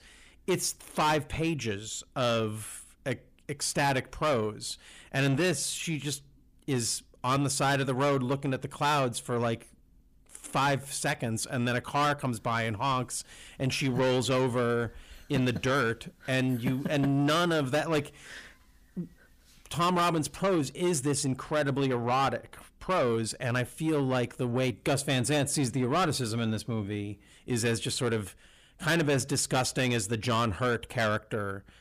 it's five pages of ec- ecstatic prose and in this she just is on the side of the road looking at the clouds for like Five seconds, and then a car comes by and honks, and she rolls over in the dirt. And you, and none of that, like, Tom Robbins' prose is this incredibly erotic prose. And I feel like the way Gus Van Zandt sees the eroticism in this movie is as just sort of kind of as disgusting as the John Hurt character